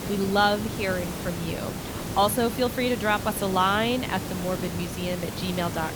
We love hearing from you. Also, feel free to drop us a line at the at